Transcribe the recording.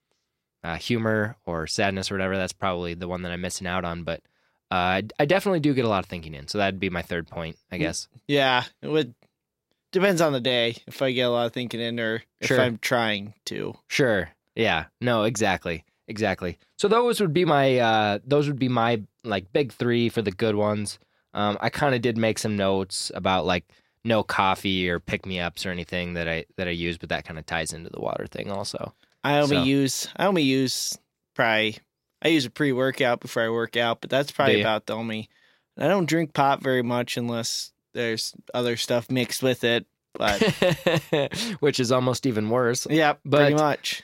uh, humor or sadness or whatever. That's probably the one that I'm missing out on. But uh, I, I definitely do get a lot of thinking in. So that'd be my third point, I guess. Yeah, it would. Depends on the day if I get a lot of thinking in or if sure. I'm trying to. Sure. Yeah. No. Exactly. Exactly. So those would be my uh those would be my like big three for the good ones. Um I kinda did make some notes about like no coffee or pick me ups or anything that I that I use, but that kind of ties into the water thing also. I only so, use I only use probably I use a pre workout before I work out, but that's probably about the only I don't drink pop very much unless there's other stuff mixed with it but which is almost even worse. Yeah. But pretty much